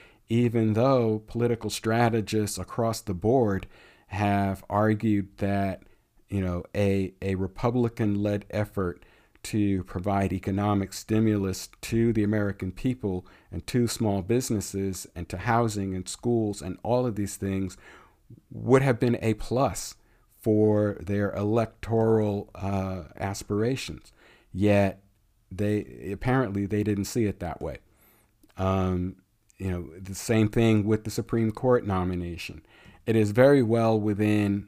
Even though political strategists across the board have argued that you know a a Republican-led effort to provide economic stimulus to the American people and to small businesses and to housing and schools and all of these things would have been a plus for their electoral uh, aspirations, yet they apparently they didn't see it that way. Um, you know, the same thing with the Supreme Court nomination. It is very well within